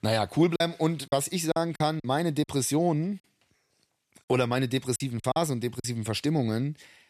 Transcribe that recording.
naja, cool bleiben. Und was ich sagen kann, meine Depressionen. Oder meine depressiven Phasen und depressiven Verstimmungen,